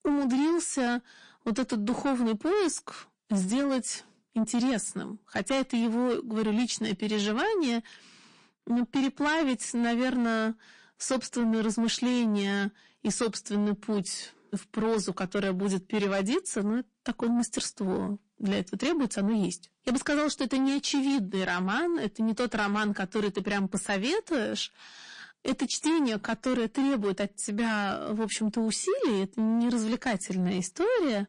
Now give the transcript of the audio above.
умудрился вот этот духовный поиск сделать интересным хотя это его говорю личное переживание но переплавить наверное собственные размышления и собственный путь в прозу которая будет переводиться но ну, это такое мастерство для этого требуется оно есть я бы сказала, что это не очевидный роман, это не тот роман, который ты прям посоветуешь. Это чтение, которое требует от тебя, в общем-то, усилий. Это не развлекательная история.